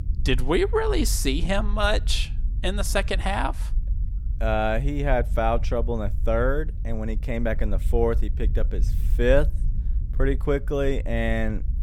Did we really see him much in the second half? Uh, he had foul trouble in the third and when he came back in the fourth he picked up his fifth pretty quickly and